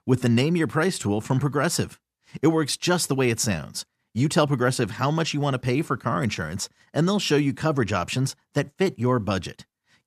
with the Name Your Price tool from Progressive. It works just the way it sounds. You tell Progressive how much you want to pay for car insurance, and they'll show you coverage options that fit your budget.